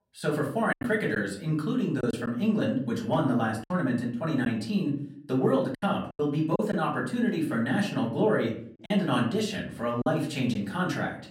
so for foreign cricketers, including those from England, which won the last tournament in 2019, the World Cup will be both an opportunity for national glory and an audition for a life changing contract.